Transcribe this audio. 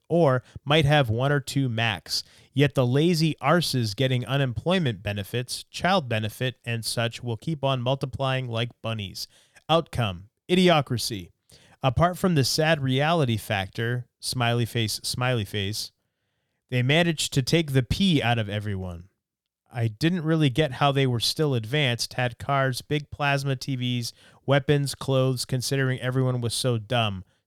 or might have one or two max. Yet the lazy arses getting unemployment benefits, child benefit, and such will keep on multiplying like bunnies. Outcome Idiocracy. Apart from the sad reality factor, smiley face, smiley face, they managed to take the pee out of everyone. I didn't really get how they were still advanced, had cars, big plasma TVs, weapons, clothes, considering everyone was so dumb,